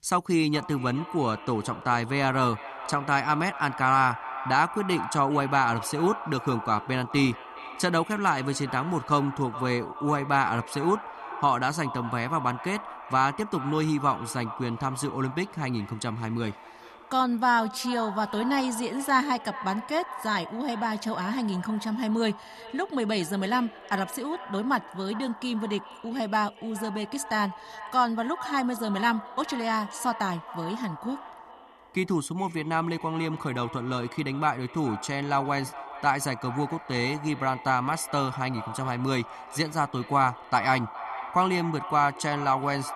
sau khi nhận tư vấn của tổ trọng tài VAR, trọng tài Ahmed Ankara đã quyết định cho U23 Ả Rập Xê Út được hưởng quả penalty trận đấu khép lại với chiến thắng 1-0 thuộc về U23 Ả Rập Xê Út. Họ đã giành tấm vé vào bán kết và tiếp tục nuôi hy vọng giành quyền tham dự Olympic 2020. Còn vào chiều và tối nay diễn ra hai cặp bán kết giải U23 châu Á 2020. Lúc 17 giờ 15, Ả Rập Xê Út đối mặt với đương kim vô địch U23 Uzbekistan, còn vào lúc 20 giờ 15, Australia so tài với Hàn Quốc. Kỳ thủ số 1 Việt Nam Lê Quang Liêm khởi đầu thuận lợi khi đánh bại đối thủ Chen Lawens tại giải cờ vua quốc tế Gibraltar Master 2020 diễn ra tối qua tại Anh. Quang Liêm vượt qua Chen Lawens